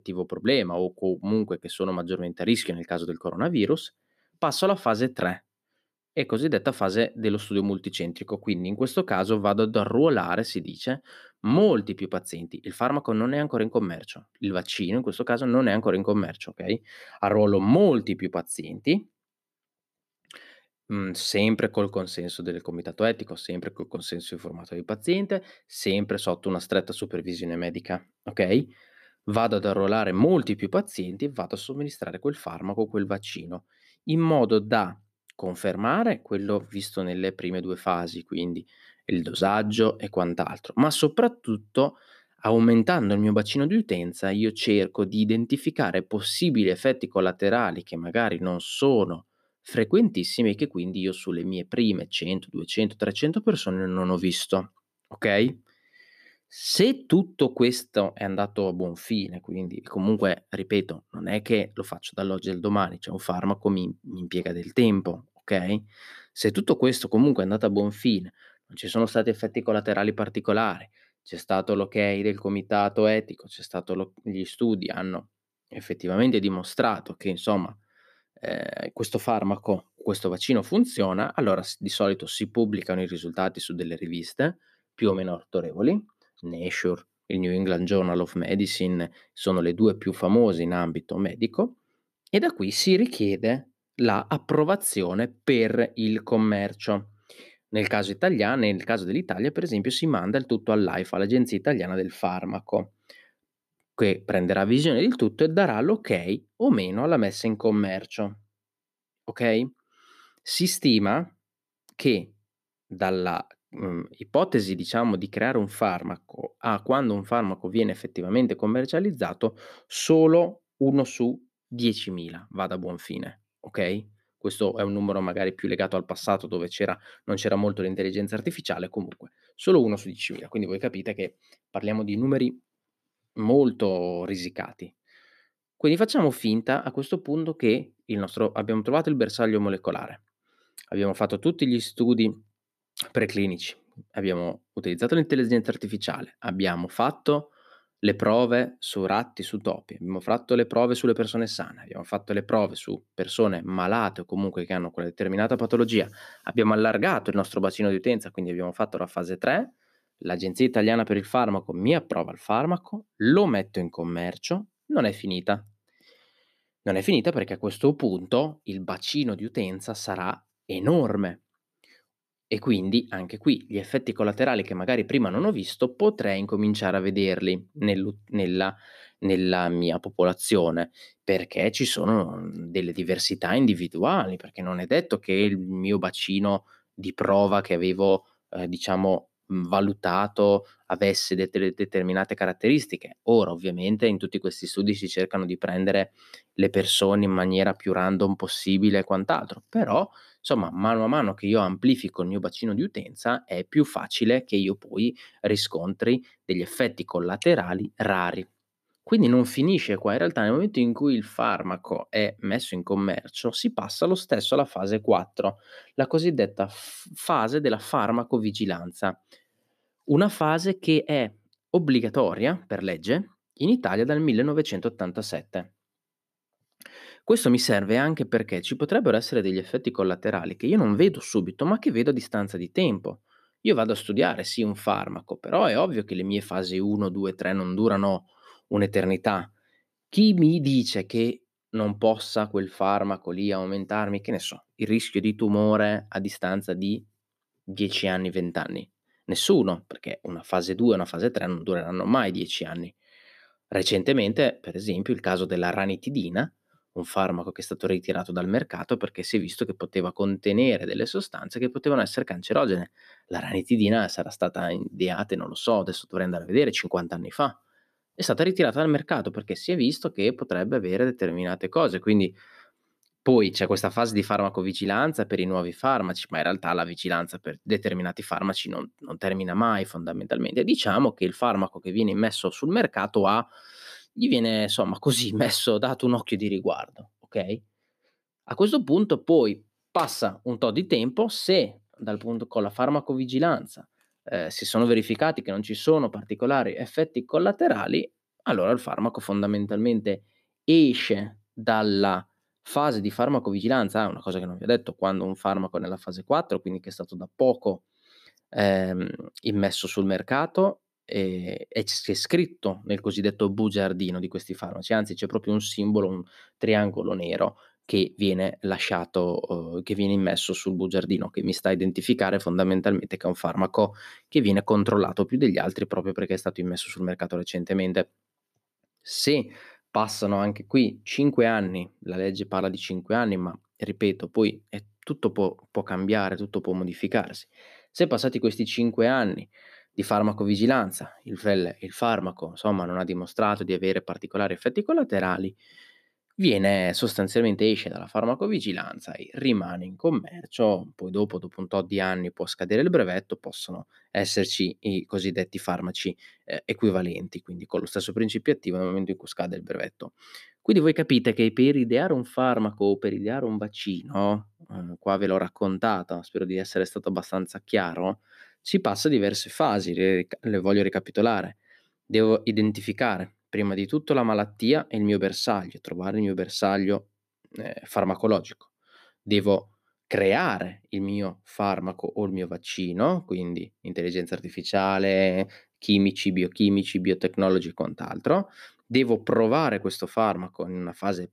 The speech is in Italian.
problema o comunque che sono maggiormente a rischio nel caso del coronavirus. Passo alla fase 3 è cosiddetta fase dello studio multicentrico quindi in questo caso vado ad arruolare si dice, molti più pazienti il farmaco non è ancora in commercio il vaccino in questo caso non è ancora in commercio ok? Arruolo molti più pazienti sempre col consenso del comitato etico, sempre col consenso informato del paziente, sempre sotto una stretta supervisione medica ok? Vado ad arruolare molti più pazienti vado a somministrare quel farmaco, quel vaccino in modo da confermare quello visto nelle prime due fasi, quindi il dosaggio e quant'altro, ma soprattutto aumentando il mio bacino di utenza io cerco di identificare possibili effetti collaterali che magari non sono frequentissimi che quindi io sulle mie prime 100, 200, 300 persone non ho visto. Ok? Se tutto questo è andato a buon fine, quindi comunque, ripeto, non è che lo faccio dall'oggi al domani, c'è cioè un farmaco mi, mi impiega del tempo, ok? Se tutto questo comunque è andato a buon fine, non ci sono stati effetti collaterali particolari, c'è stato l'ok del comitato etico, c'è stato lo- gli studi hanno effettivamente dimostrato che insomma eh, questo farmaco, questo vaccino funziona, allora di solito si pubblicano i risultati su delle riviste più o meno autorevoli. Nature, il New England Journal of Medicine, sono le due più famose in ambito medico, e da qui si richiede l'approvazione la per il commercio. Nel caso italiano, nel caso dell'Italia per esempio, si manda il tutto all'AIFA, all'Agenzia italiana del farmaco, che prenderà visione del tutto e darà l'ok o meno alla messa in commercio. Okay? Si stima che dalla Mh, ipotesi, diciamo, di creare un farmaco a ah, quando un farmaco viene effettivamente commercializzato, solo 1 su 10.000 vada a buon fine. Ok? Questo è un numero magari più legato al passato dove c'era, non c'era molto l'intelligenza artificiale, comunque, solo 1 su 10.000. Quindi voi capite che parliamo di numeri molto risicati. Quindi facciamo finta a questo punto che il nostro abbiamo trovato il bersaglio molecolare. Abbiamo fatto tutti gli studi preclinici. Abbiamo utilizzato l'intelligenza artificiale. Abbiamo fatto le prove su ratti su topi, abbiamo fatto le prove sulle persone sane, abbiamo fatto le prove su persone malate o comunque che hanno quella determinata patologia. Abbiamo allargato il nostro bacino di utenza, quindi abbiamo fatto la fase 3. L'Agenzia Italiana per il Farmaco mi approva il farmaco, lo metto in commercio, non è finita. Non è finita perché a questo punto il bacino di utenza sarà enorme. E quindi anche qui gli effetti collaterali che magari prima non ho visto potrei incominciare a vederli nella, nella mia popolazione, perché ci sono delle diversità individuali, perché non è detto che il mio bacino di prova che avevo eh, diciamo, valutato avesse det- determinate caratteristiche. Ora ovviamente in tutti questi studi si cercano di prendere le persone in maniera più random possibile e quant'altro, però... Insomma, mano a mano che io amplifico il mio bacino di utenza, è più facile che io poi riscontri degli effetti collaterali rari. Quindi non finisce qua, in realtà nel momento in cui il farmaco è messo in commercio, si passa lo stesso alla fase 4, la cosiddetta f- fase della farmacovigilanza. Una fase che è obbligatoria per legge in Italia dal 1987. Questo mi serve anche perché ci potrebbero essere degli effetti collaterali che io non vedo subito, ma che vedo a distanza di tempo. Io vado a studiare, sì, un farmaco, però è ovvio che le mie fasi 1, 2, 3 non durano un'eternità. Chi mi dice che non possa quel farmaco lì aumentarmi, che ne so, il rischio di tumore a distanza di 10 anni, 20 anni? Nessuno, perché una fase 2 e una fase 3 non dureranno mai 10 anni. Recentemente, per esempio, il caso della ranitidina un farmaco che è stato ritirato dal mercato perché si è visto che poteva contenere delle sostanze che potevano essere cancerogene. La ranitidina sarà stata ideata non lo so, adesso dovrei andare a vedere, 50 anni fa. È stata ritirata dal mercato perché si è visto che potrebbe avere determinate cose. Quindi poi c'è questa fase di farmacovigilanza per i nuovi farmaci, ma in realtà la vigilanza per determinati farmaci non, non termina mai fondamentalmente. Diciamo che il farmaco che viene messo sul mercato ha gli viene insomma così messo dato un occhio di riguardo ok? a questo punto poi passa un po' di tempo se dal punto con la farmacovigilanza eh, si sono verificati che non ci sono particolari effetti collaterali allora il farmaco fondamentalmente esce dalla fase di farmacovigilanza eh, una cosa che non vi ho detto quando un farmaco è nella fase 4 quindi che è stato da poco eh, immesso sul mercato è scritto nel cosiddetto bugiardino di questi farmaci anzi c'è proprio un simbolo, un triangolo nero che viene lasciato, uh, che viene immesso sul bugiardino che mi sta a identificare fondamentalmente che è un farmaco che viene controllato più degli altri proprio perché è stato immesso sul mercato recentemente se passano anche qui 5 anni la legge parla di 5 anni ma ripeto poi è, tutto può, può cambiare, tutto può modificarsi se passati questi 5 anni di farmacovigilanza. Il, il farmaco, insomma, non ha dimostrato di avere particolari effetti collaterali. Viene sostanzialmente esce dalla farmacovigilanza e rimane in commercio, poi dopo dopo un tot di anni può scadere il brevetto, possono esserci i cosiddetti farmaci eh, equivalenti, quindi con lo stesso principio attivo nel momento in cui scade il brevetto. Quindi voi capite che per ideare un farmaco o per ideare un vaccino, qua ve l'ho raccontata, spero di essere stato abbastanza chiaro. Si passa a diverse fasi, le voglio ricapitolare. Devo identificare prima di tutto la malattia e il mio bersaglio, trovare il mio bersaglio eh, farmacologico. Devo creare il mio farmaco o il mio vaccino, quindi intelligenza artificiale, chimici, biochimici, biotecnologi e quant'altro. Devo provare questo farmaco in una fase